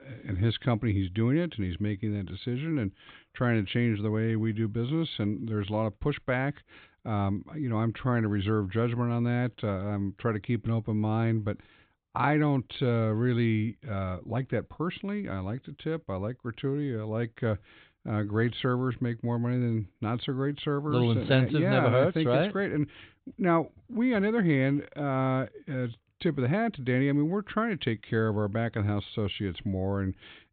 in uh, his company. He's doing it, and he's making that decision and trying to change the way we do business. And there's a lot of pushback. Um, you know, I'm trying to reserve judgment on that. Uh, I'm trying to keep an open mind, but. I don't uh, really uh, like that personally. I like the tip. I like gratuity. I like uh, uh, great servers make more money than not so great servers. A little incentive, uh, yeah, never hurts, I think right? it's great. And now we, on the other hand, uh, tip of the hat to Danny. I mean, we're trying to take care of our back of the house associates more, and